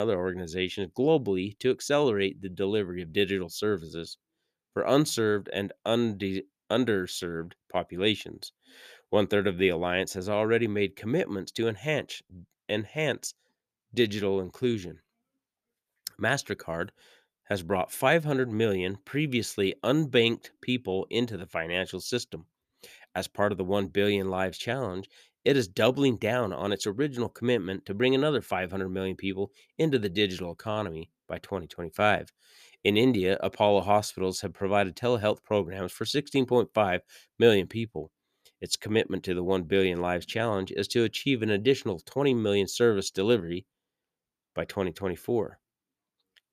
other organizations globally to accelerate the delivery of digital services for unserved and under- underserved populations one third of the alliance has already made commitments to enhance enhance digital inclusion mastercard has brought 500 million previously unbanked people into the financial system as part of the 1 billion lives challenge it is doubling down on its original commitment to bring another 500 million people into the digital economy by 2025 in India, Apollo hospitals have provided telehealth programs for 16.5 million people. Its commitment to the 1 billion lives challenge is to achieve an additional 20 million service delivery by